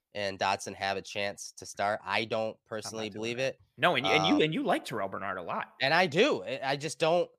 and Dotson have a chance to start. I don't personally believe it. it. No, and um, and you and you like Terrell Bernard a lot, and I do. I just don't.